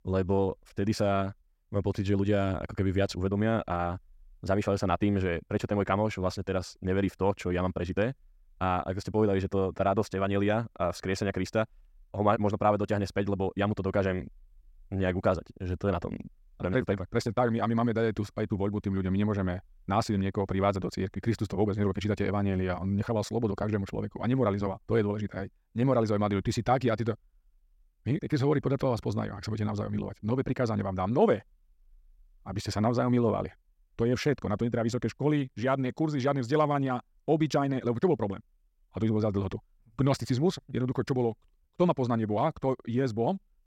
lebo vtedy sa mám pocit, že ľudia ako keby viac uvedomia a Zamýšľali sa nad tým, že prečo ten môj kamoš vlastne teraz neverí v to, čo ja mám prežité a ako ste povedali, že to, tá radosť Evangelia a vzkriesenia Krista ho možno práve dotiahne späť, lebo ja mu to dokážem nejak ukázať, že to je na tom pre, pre, to pre, pre presne tak. my, A my máme dať aj, tú, aj tú voľbu tým ľuďom, my nemôžeme násilím niekoho privádzať do církvy. Kristus to vôbec nerobil, keď čítate Evanélia. On nechával slobodu každému človeku a nemoralizoval. To je dôležité aj. Nemoralizuje mladý ľud. Ty si taký a ty to... My, keď Kristus hovorí, podľa toho vás poznajú, ak sa budete navzájom milovať. Nové prikázanie vám dám. Nové. Aby ste sa navzájom milovali. To je všetko. Na to netreba vysoké školy, žiadne kurzy, žiadne vzdelávania, obyčajné. Lebo čo bol problém? A to išlo dlho tu gnosticizmus, jednoducho, čo bolo, kto má poznanie Boha, kto je s Bohom,